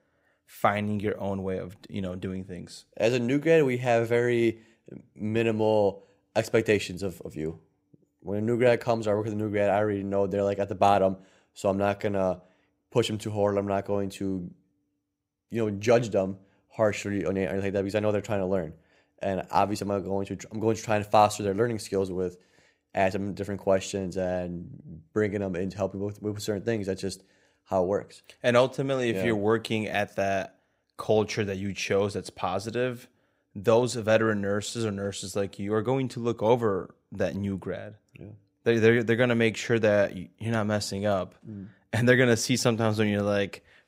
finding your own way of you know doing things as a new grad we have very minimal expectations of, of you when a new grad comes or i work with a new grad i already know they're like at the bottom so i'm not gonna push them too hard i'm not going to you know judge them harshly or anything like that because i know they're trying to learn and obviously i'm not going to i'm going to try and foster their learning skills with asking them different questions and bringing them in to help with, with certain things that's just how it works and ultimately if yeah. you're working at that culture that you chose that's positive those veteran nurses or nurses like you are going to look over that new grad yeah. they, they're, they're going to make sure that you're not messing up mm. And they're going to see sometimes when you're like